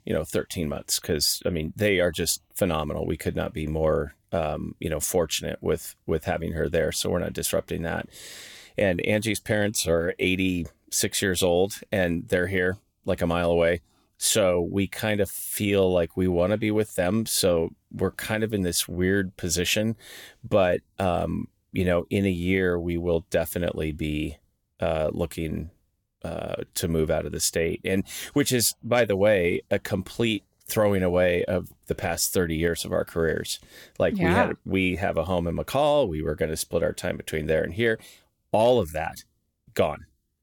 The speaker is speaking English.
you know 13 months because i mean they are just phenomenal we could not be more um you know fortunate with with having her there so we're not disrupting that and angie's parents are 86 years old and they're here like a mile away so we kind of feel like we want to be with them so we're kind of in this weird position but um you know, in a year, we will definitely be uh, looking uh, to move out of the state, and which is, by the way, a complete throwing away of the past thirty years of our careers. Like yeah. we had, we have a home in McCall. We were going to split our time between there and here. All of that gone.